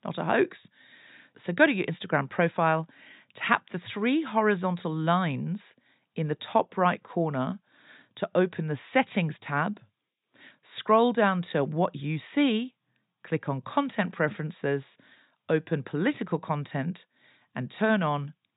not a hoax. So go to your Instagram profile, tap the three horizontal lines in the top right corner to open the settings tab, scroll down to what you see. Click on content preferences, open political content, and turn on